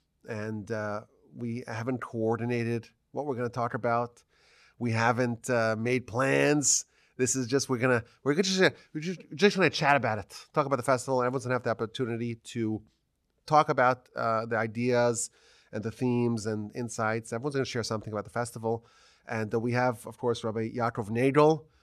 And uh, we haven't coordinated what we're going to talk about. We haven't uh, made plans. This is just we're going to we're going to share, we're just, we're just going to chat about it. Talk about the festival. Everyone's going to have the opportunity to talk about uh, the ideas and the themes and insights. Everyone's going to share something about the festival. And we have, of course, Rabbi Yaakov Nagel,